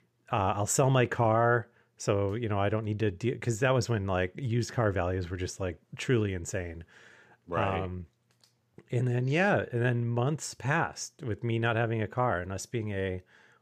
uh, I'll sell my car, so you know, I don't need to deal because that was when like used car values were just like truly insane, right? Um, and then yeah, and then months passed with me not having a car and us being a